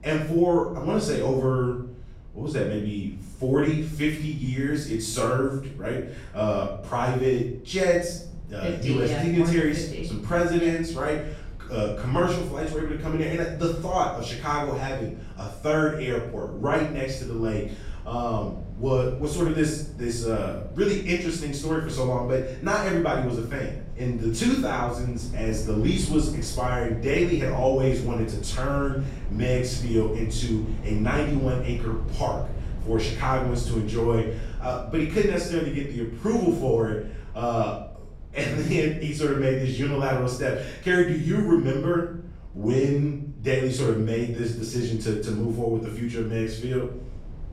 uh, and for i want to say over what was that maybe 40 50 years it served right uh, private jets uh, 50, U.S. Yeah, dignitaries, some presidents, yeah. right? Uh, commercial flights were able to come in there, and uh, the thought of Chicago having a third airport right next to the lake um, was was sort of this this uh, really interesting story for so long. But not everybody was a fan in the 2000s as the lease was expiring. Daley had always wanted to turn Megsfield into a 91 acre park for Chicagoans to enjoy, uh, but he couldn't necessarily get the approval for it. Uh, and then he sort of made this unilateral step. Carrie, do you remember when Daley sort of made this decision to to move forward with the future of Megs Field?